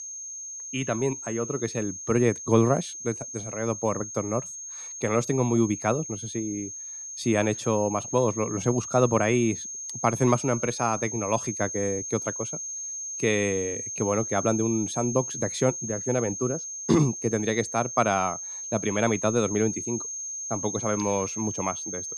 Y también hay otro que es el Project Gold Rush, desarrollado por Vector North, que no los tengo muy ubicados, no sé si, si han hecho más juegos, los, los he buscado por ahí, parecen más una empresa tecnológica que, que otra cosa. Que, que bueno, que hablan de un sandbox de Acción, de acción y Aventuras que tendría que estar para la primera mitad de 2025. Tampoco sabemos mucho más de esto.